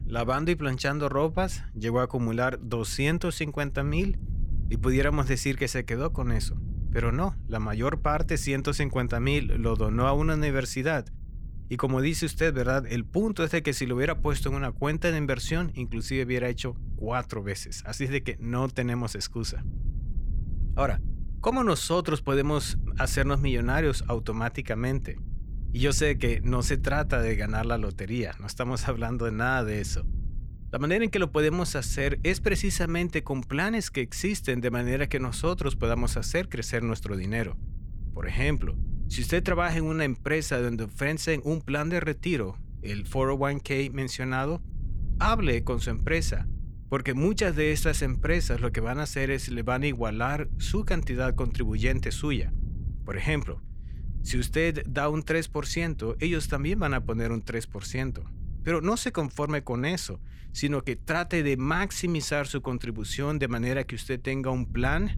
Lavando y planchando ropas, llegó a acumular 250 mil y pudiéramos decir que se quedó con eso. Pero no, la mayor parte, 150 mil, lo donó a una universidad. Y como dice usted, ¿verdad? El punto es de que si lo hubiera puesto en una cuenta de inversión, inclusive hubiera hecho cuatro veces. Así es de que no tenemos excusa. Ahora, ¿cómo nosotros podemos hacernos millonarios automáticamente? Y yo sé que no se trata de ganar la lotería, no estamos hablando de nada de eso. La manera en que lo podemos hacer es precisamente con planes que existen de manera que nosotros podamos hacer crecer nuestro dinero. Por ejemplo, si usted trabaja en una empresa donde ofrecen un plan de retiro, el 401k mencionado, hable con su empresa, porque muchas de estas empresas lo que van a hacer es le van a igualar su cantidad contribuyente suya. Por ejemplo, si usted da un 3%, ellos también van a poner un 3%. Pero no se conforme con eso, sino que trate de maximizar su contribución de manera que usted tenga un plan